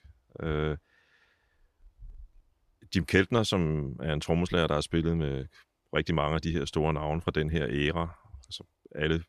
Øh, Jim Keltner, som er en trommeslager, der har spillet med rigtig mange af de her store navne fra den her æra, altså alle,